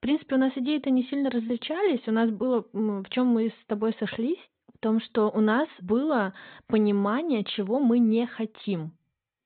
принципе, у нас идеи-то не сильно различались. У нас было, в чем мы с тобой сошлись, в том, что у нас было понимание, чего мы не хотим.